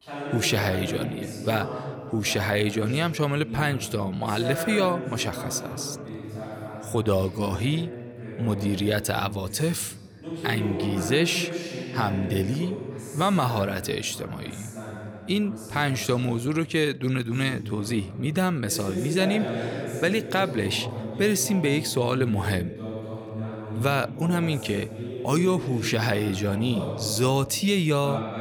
هوش هیجانیه و هوش هیجانی هم شامل پنج تا معلفه یا مشخصه است خداگاهی مدیریت عواطف انگیزش همدلی و مهارت اجتماعی این پنج تا موضوع رو که دونه دونه توضیح میدم مثال میزنیم ولی قبلش برسیم به یک سوال مهم و اون هم این که آیا هوش هیجانی ذاتی یا